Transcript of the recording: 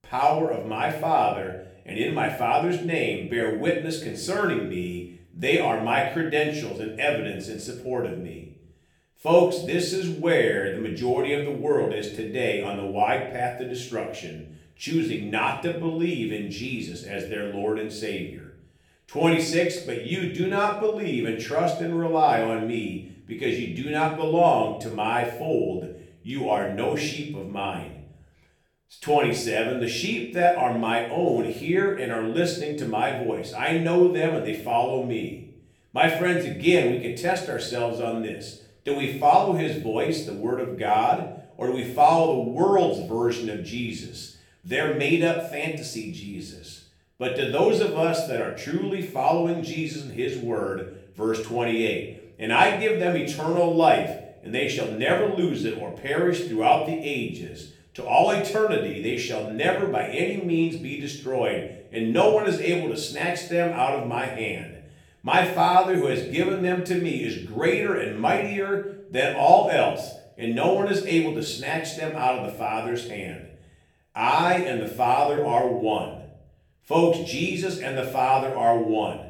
power of my Father and in my Father's name bear witness concerning me. They are my credentials and evidence in support of me. Folks, this is where the majority of the world is today on the wide path to destruction, choosing not to believe in Jesus as their Lord and Savior. 26. But you do not believe and trust and rely on me because you do not belong to my fold. You are no sheep of mine. 27 the sheep that are my own hear and are listening to my voice i know them and they follow me my friends again we could test ourselves on this do we follow his voice the word of god or do we follow the world's version of jesus their made up fantasy jesus. but to those of us that are truly following jesus and his word verse twenty eight and i give them eternal life. And they shall never lose it or perish throughout the ages. To all eternity, they shall never by any means be destroyed, and no one is able to snatch them out of my hand. My Father who has given them to me is greater and mightier than all else, and no one is able to snatch them out of the Father's hand. I and the Father are one. Folks, Jesus and the Father are one.